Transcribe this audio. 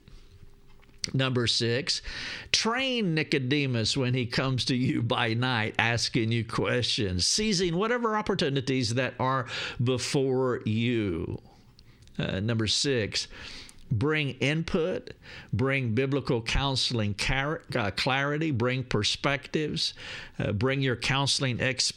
number 6 train nicodemus when he comes to you by night asking you questions seizing whatever opportunities that are before you uh, number 6 bring input bring biblical counseling car- uh, clarity bring perspectives uh, bring your counseling